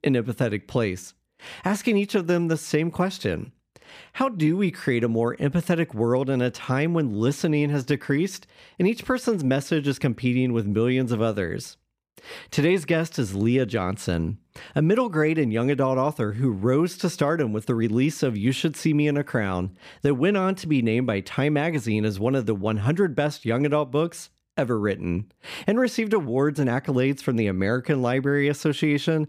and empathetic place, asking each of them the same question. How do we create a more empathetic world in a time when listening has decreased and each person's message is competing with millions of others? Today's guest is Leah Johnson, a middle grade and young adult author who rose to stardom with the release of You Should See Me in a Crown, that went on to be named by Time Magazine as one of the 100 best young adult books ever written, and received awards and accolades from the American Library Association